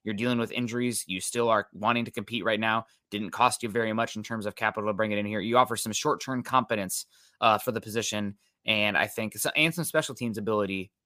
You're dealing with injuries. You still are wanting to compete right now. Didn't cost you very much in terms of capital to bring it in here. You offer some short term competence uh, for the position. And I think, and some special teams ability